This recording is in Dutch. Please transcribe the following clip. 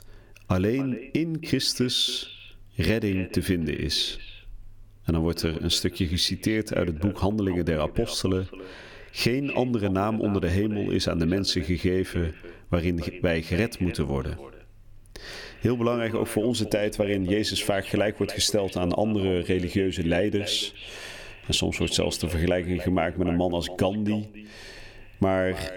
alleen in Christus redding te vinden is. En dan wordt er een stukje geciteerd uit het boek Handelingen der Apostelen: "Geen andere naam onder de hemel is aan de mensen gegeven waarin wij gered moeten worden." Heel belangrijk ook voor onze tijd waarin Jezus vaak gelijk wordt gesteld aan andere religieuze leiders en soms wordt zelfs de vergelijking gemaakt met een man als Gandhi. Maar